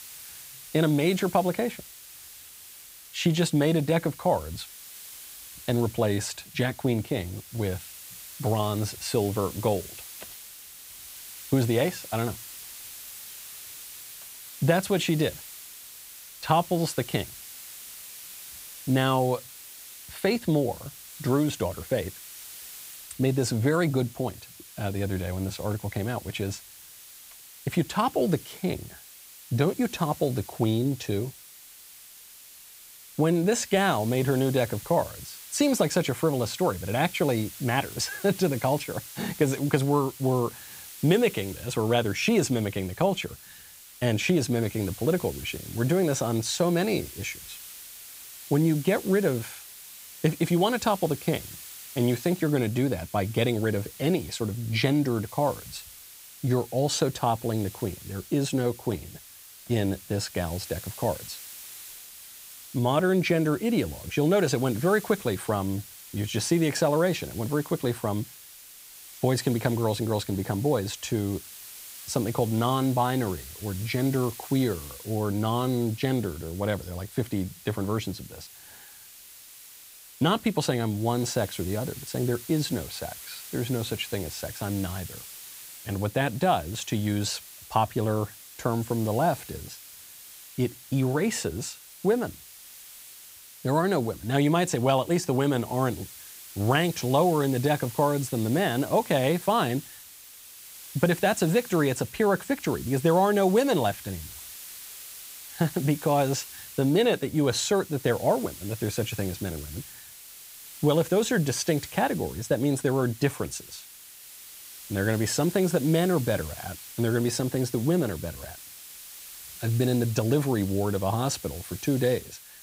in a major publication. She just made a deck of cards. And replaced Jack Queen King with bronze, silver, gold. Who's the ace? I don't know. That's what she did topples the king. Now, Faith Moore, Drew's daughter, Faith, made this very good point uh, the other day when this article came out, which is if you topple the king, don't you topple the queen too? When this gal made her new deck of cards, it seems like such a frivolous story, but it actually matters to the culture because we're, we're mimicking this, or rather, she is mimicking the culture and she is mimicking the political regime. We're doing this on so many issues. When you get rid of if, if you want to topple the king and you think you're going to do that by getting rid of any sort of gendered cards, you're also toppling the queen. There is no queen in this gal's deck of cards. Modern gender ideologues, you'll notice it went very quickly from, you just see the acceleration, it went very quickly from boys can become girls and girls can become boys to something called non binary or gender queer or non gendered or whatever. There are like 50 different versions of this. Not people saying I'm one sex or the other, but saying there is no sex. There's no such thing as sex. I'm neither. And what that does, to use a popular term from the left, is it erases women. There are no women. Now, you might say, well, at least the women aren't ranked lower in the deck of cards than the men. OK, fine. But if that's a victory, it's a Pyrrhic victory because there are no women left anymore. because the minute that you assert that there are women, that there's such a thing as men and women, well, if those are distinct categories, that means there are differences. And there are going to be some things that men are better at, and there are going to be some things that women are better at. I've been in the delivery ward of a hospital for two days.